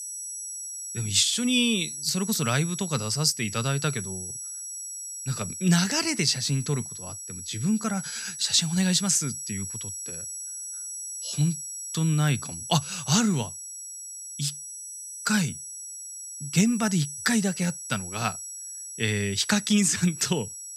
。でも一緒にそれこそライブとか出させていただいたけど、なんか流れで写真撮ることはあっても自分から写真お願いしますっていうことって本当ないかも。あ、あるわ。一回。現場で一回だけあったのが、えー、ヒカキンさんと